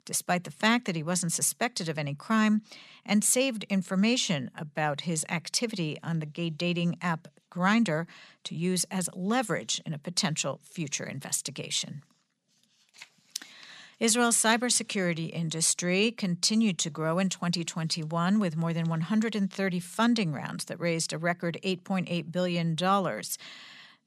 despite the fact that he wasn't suspected of any crime, and saved information about his activity on the gay dating app Grindr to use as leverage in a potential future investigation israel's cybersecurity industry continued to grow in 2021 with more than 130 funding rounds that raised a record $8.8 billion